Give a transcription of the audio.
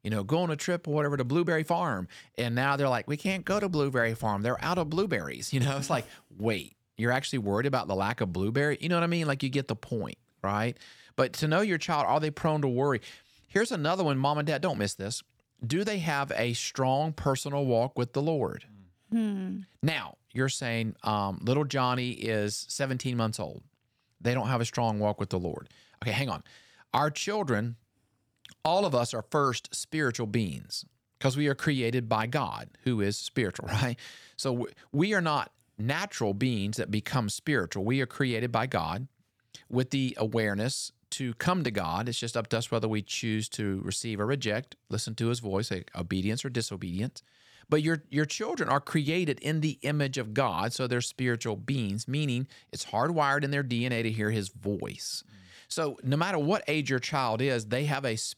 you know, go on a trip or whatever to Blueberry Farm. And now they're like, we can't go to Blueberry Farm. They're out of blueberries. You know, it's like, wait, you're actually worried about the lack of blueberry? You know what I mean? Like you get the point, right? But to know your child, are they prone to worry? Here's another one, mom and dad, don't miss this. Do they have a strong personal walk with the Lord? Hmm. Now, you're saying um, little Johnny is 17 months old. They don't have a strong walk with the Lord. Okay, hang on. Our children, all of us are first spiritual beings because we are created by God who is spiritual, right? So we are not natural beings that become spiritual. We are created by God with the awareness. To come to God. It's just up to us whether we choose to receive or reject, listen to his voice, like obedience or disobedience. But your your children are created in the image of God. So they're spiritual beings, meaning it's hardwired in their DNA to hear his voice. Mm-hmm. So no matter what age your child is, they have a